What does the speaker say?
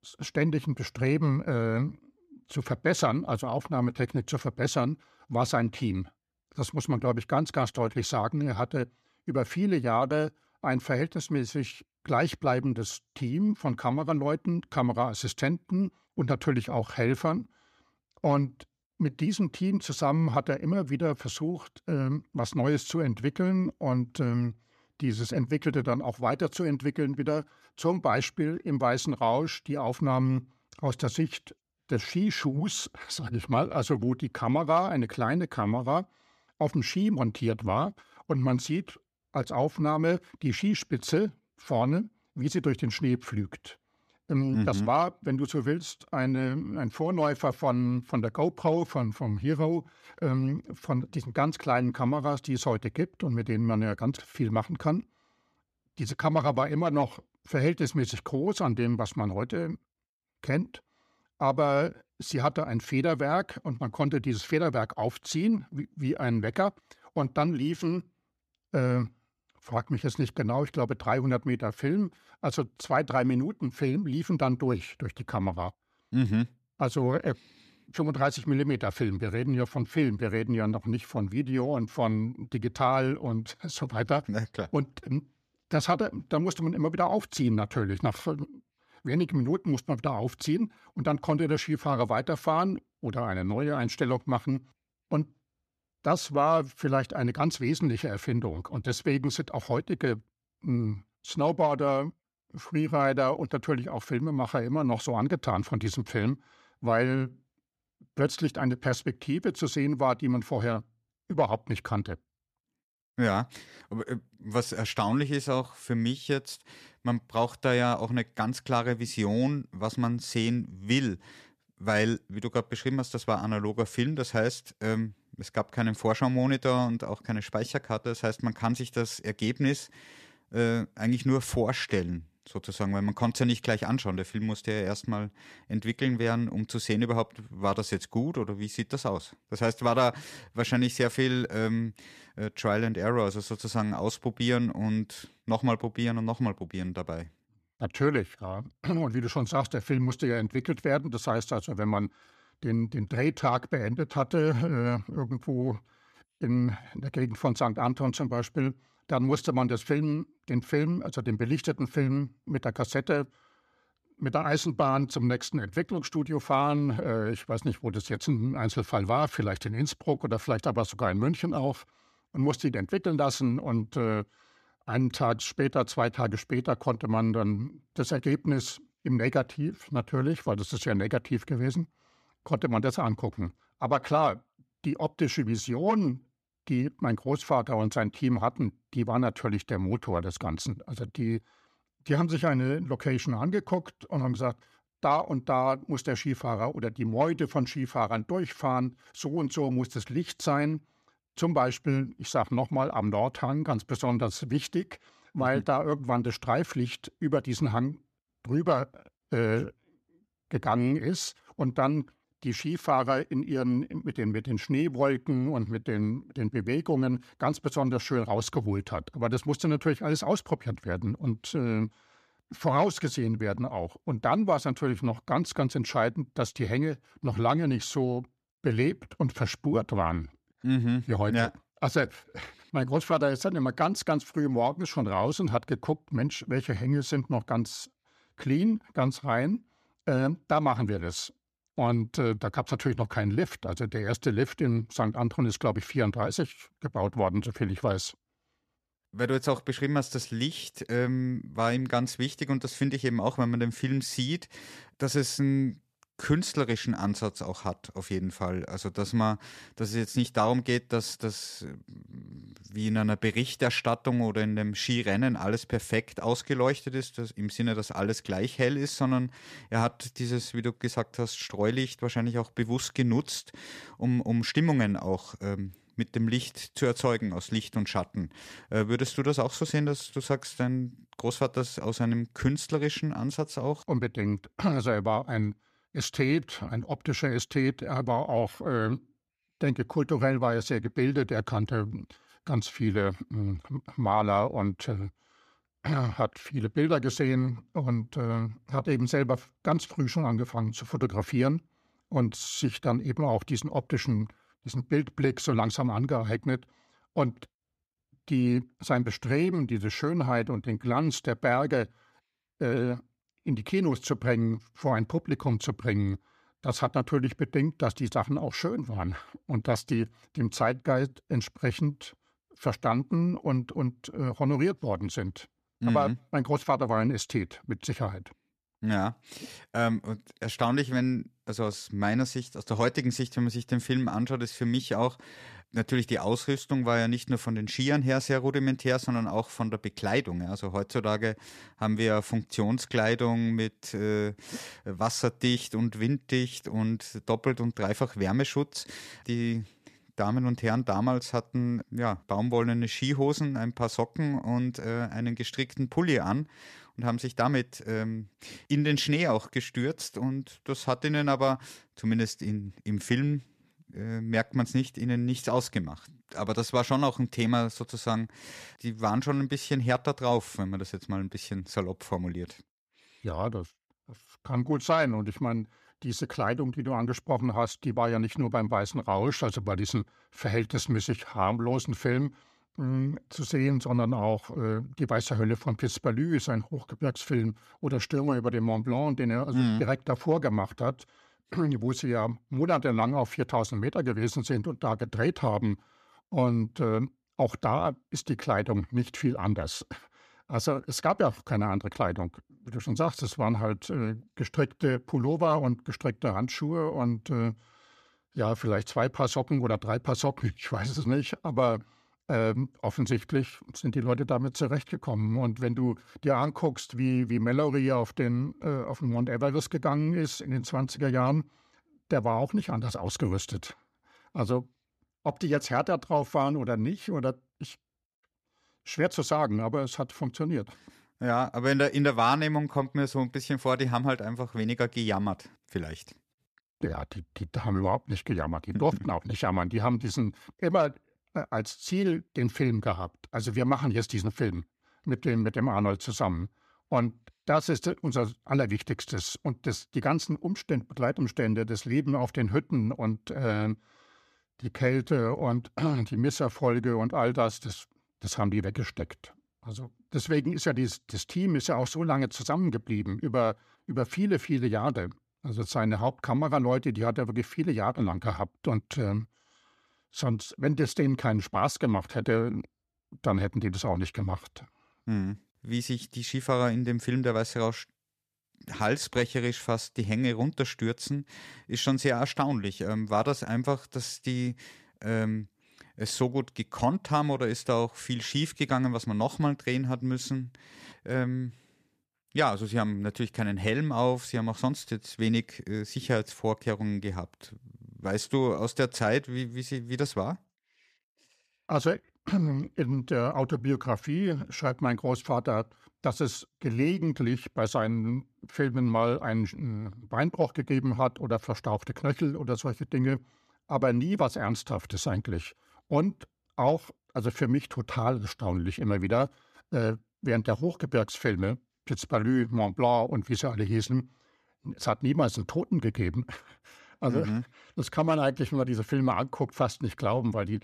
ständigen Bestreben äh, zu verbessern, also Aufnahmetechnik zu verbessern, war sein Team. Das muss man, glaube ich, ganz, ganz deutlich sagen. Er hatte über viele Jahre ein verhältnismäßig gleichbleibendes Team von Kameraleuten, Kameraassistenten und natürlich auch Helfern. Und mit diesem Team zusammen hat er immer wieder versucht, was Neues zu entwickeln und dieses Entwickelte dann auch weiterzuentwickeln, wieder zum Beispiel im Weißen Rausch die Aufnahmen aus der Sicht des Skischuhs, sage ich mal, also wo die Kamera, eine kleine Kamera, auf dem Ski montiert war, und man sieht als Aufnahme die Skispitze vorne, wie sie durch den Schnee pflügt. Das mhm. war, wenn du so willst, eine, ein Vorläufer von, von der GoPro, von, vom Hero, ähm, von diesen ganz kleinen Kameras, die es heute gibt und mit denen man ja ganz viel machen kann. Diese Kamera war immer noch verhältnismäßig groß an dem, was man heute kennt, aber sie hatte ein Federwerk und man konnte dieses Federwerk aufziehen wie, wie ein Wecker und dann liefen... Äh, frag mich jetzt nicht genau, ich glaube 300 Meter Film, also zwei, drei Minuten Film liefen dann durch, durch die Kamera. Mhm. Also äh, 35 Millimeter Film, wir reden ja von Film, wir reden ja noch nicht von Video und von digital und so weiter. Klar. Und ähm, das hatte, da musste man immer wieder aufziehen natürlich, nach fünf, wenigen Minuten musste man wieder aufziehen und dann konnte der Skifahrer weiterfahren oder eine neue Einstellung machen und das war vielleicht eine ganz wesentliche Erfindung und deswegen sind auch heutige Snowboarder, Freerider und natürlich auch Filmemacher immer noch so angetan von diesem Film, weil plötzlich eine Perspektive zu sehen war, die man vorher überhaupt nicht kannte. Ja, aber was erstaunlich ist auch für mich jetzt, man braucht da ja auch eine ganz klare Vision, was man sehen will. Weil, wie du gerade beschrieben hast, das war analoger Film. Das heißt, ähm, es gab keinen Vorschau-Monitor und auch keine Speicherkarte. Das heißt, man kann sich das Ergebnis äh, eigentlich nur vorstellen, sozusagen, weil man konnte es ja nicht gleich anschauen. Der Film musste ja erstmal entwickeln werden, um zu sehen überhaupt, war das jetzt gut oder wie sieht das aus. Das heißt, war da wahrscheinlich sehr viel ähm, äh, Trial and Error, also sozusagen ausprobieren und nochmal probieren und nochmal probieren dabei. Natürlich, ja. Und wie du schon sagst, der Film musste ja entwickelt werden, das heißt also, wenn man den, den Drehtag beendet hatte, äh, irgendwo in, in der Gegend von St. Anton zum Beispiel, dann musste man das Film, den Film, also den belichteten Film mit der Kassette, mit der Eisenbahn zum nächsten Entwicklungsstudio fahren, äh, ich weiß nicht, wo das jetzt im Einzelfall war, vielleicht in Innsbruck oder vielleicht aber sogar in München auch und musste ihn entwickeln lassen und äh, einen Tag später, zwei Tage später konnte man dann das Ergebnis im Negativ natürlich, weil das ist ja negativ gewesen, konnte man das angucken. Aber klar, die optische Vision, die mein Großvater und sein Team hatten, die war natürlich der Motor des Ganzen. Also, die, die haben sich eine Location angeguckt und haben gesagt, da und da muss der Skifahrer oder die Meute von Skifahrern durchfahren, so und so muss das Licht sein. Zum Beispiel, ich sage nochmal, am Nordhang ganz besonders wichtig, weil mhm. da irgendwann das Streiflicht über diesen Hang drüber äh, gegangen ist und dann die Skifahrer in ihren, mit, den, mit den Schneewolken und mit den, den Bewegungen ganz besonders schön rausgeholt hat. Aber das musste natürlich alles ausprobiert werden und äh, vorausgesehen werden auch. Und dann war es natürlich noch ganz, ganz entscheidend, dass die Hänge noch lange nicht so belebt und verspurt waren. Mhm. Wie heute. Ja. Also, mein Großvater ist dann immer ganz, ganz früh morgens schon raus und hat geguckt, Mensch, welche Hänge sind noch ganz clean, ganz rein. Ähm, da machen wir das. Und äh, da gab es natürlich noch keinen Lift. Also der erste Lift in St. Anton ist, glaube ich, 34 gebaut worden, so viel ich weiß. Weil du jetzt auch beschrieben hast, das Licht ähm, war ihm ganz wichtig und das finde ich eben auch, wenn man den Film sieht, dass es ein. Künstlerischen Ansatz auch hat, auf jeden Fall. Also, dass, man, dass es jetzt nicht darum geht, dass das wie in einer Berichterstattung oder in dem Skirennen alles perfekt ausgeleuchtet ist, im Sinne, dass alles gleich hell ist, sondern er hat dieses, wie du gesagt hast, Streulicht wahrscheinlich auch bewusst genutzt, um, um Stimmungen auch ähm, mit dem Licht zu erzeugen, aus Licht und Schatten. Äh, würdest du das auch so sehen, dass du sagst, dein Großvater ist aus einem künstlerischen Ansatz auch? Unbedingt. Also, er war ein Ästhet, ein optischer Ästhet, aber auch äh, denke kulturell war er sehr gebildet. Er kannte ganz viele äh, Maler und äh, hat viele Bilder gesehen und äh, hat eben selber ganz früh schon angefangen zu fotografieren und sich dann eben auch diesen optischen, diesen Bildblick so langsam angeeignet und die sein Bestreben, diese Schönheit und den Glanz der Berge. Äh, in die Kinos zu bringen, vor ein Publikum zu bringen. Das hat natürlich bedingt, dass die Sachen auch schön waren und dass die dem Zeitgeist entsprechend verstanden und, und äh, honoriert worden sind. Mhm. Aber mein Großvater war ein Ästhet, mit Sicherheit. Ja und erstaunlich wenn also aus meiner Sicht aus der heutigen Sicht wenn man sich den Film anschaut ist für mich auch natürlich die Ausrüstung war ja nicht nur von den Skiern her sehr rudimentär sondern auch von der Bekleidung also heutzutage haben wir Funktionskleidung mit äh, wasserdicht und winddicht und doppelt und dreifach Wärmeschutz die Damen und Herren damals hatten ja baumwollene Skihosen, ein paar Socken und äh, einen gestrickten Pulli an und haben sich damit ähm, in den Schnee auch gestürzt. Und das hat ihnen aber, zumindest in, im Film, äh, merkt man es nicht, ihnen nichts ausgemacht. Aber das war schon auch ein Thema sozusagen. Die waren schon ein bisschen härter drauf, wenn man das jetzt mal ein bisschen salopp formuliert. Ja, das, das kann gut sein. Und ich meine, diese Kleidung, die du angesprochen hast, die war ja nicht nur beim Weißen Rausch, also bei diesem verhältnismäßig harmlosen Film mh, zu sehen, sondern auch äh, die Weiße Hölle von Pispalü ist ein Hochgebirgsfilm oder Stürmer über den Mont Blanc, den er also mhm. direkt davor gemacht hat, wo sie ja monatelang auf 4000 Meter gewesen sind und da gedreht haben. Und äh, auch da ist die Kleidung nicht viel anders. Also es gab ja auch keine andere Kleidung. Wie du schon sagst, es waren halt äh, gestreckte Pullover und gestreckte Handschuhe und äh, ja, vielleicht zwei Paar Socken oder drei Paar Socken, ich weiß es nicht. Aber ähm, offensichtlich sind die Leute damit zurechtgekommen. Und wenn du dir anguckst, wie, wie Mallory auf, äh, auf den Mount Everest gegangen ist in den 20er Jahren, der war auch nicht anders ausgerüstet. Also ob die jetzt härter drauf waren oder nicht oder ich schwer zu sagen, aber es hat funktioniert. Ja, aber in der, in der Wahrnehmung kommt mir so ein bisschen vor, die haben halt einfach weniger gejammert vielleicht. Ja, die, die haben überhaupt nicht gejammert. Die durften auch nicht jammern. Die haben diesen immer als Ziel den Film gehabt. Also wir machen jetzt diesen Film mit dem, mit dem Arnold zusammen und das ist unser allerwichtigstes und das, die ganzen Umstände, Begleitumstände, das Leben auf den Hütten und äh, die Kälte und die Misserfolge und all das, das das haben die weggesteckt. Also, deswegen ist ja dieses, das Team ist ja auch so lange zusammengeblieben, über, über viele, viele Jahre. Also, seine Hauptkameraleute, die hat er wirklich viele Jahre lang gehabt. Und äh, sonst, wenn das denen keinen Spaß gemacht hätte, dann hätten die das auch nicht gemacht. Hm. Wie sich die Skifahrer in dem Film Der Weiße halsbrecherisch fast die Hänge runterstürzen, ist schon sehr erstaunlich. Ähm, war das einfach, dass die. Ähm es so gut gekonnt haben oder ist da auch viel schiefgegangen, was man nochmal drehen hat müssen. Ähm, ja, also sie haben natürlich keinen Helm auf, sie haben auch sonst jetzt wenig äh, Sicherheitsvorkehrungen gehabt. Weißt du aus der Zeit, wie, wie, sie, wie das war? Also in der Autobiografie schreibt mein Großvater, dass es gelegentlich bei seinen Filmen mal einen Beinbruch gegeben hat oder verstaufte Knöchel oder solche Dinge, aber nie was Ernsthaftes eigentlich. Und auch, also für mich total erstaunlich immer wieder, äh, während der Hochgebirgsfilme, Pitsperlück, Mont Blanc und wie sie alle hießen, es hat niemals einen Toten gegeben. Also mhm. das kann man eigentlich, wenn man diese Filme anguckt, fast nicht glauben, weil die